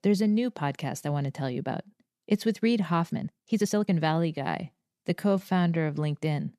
there's a new podcast I want to tell you about. It's with Reid Hoffman. He's a Silicon Valley guy, the co-founder of LinkedIn.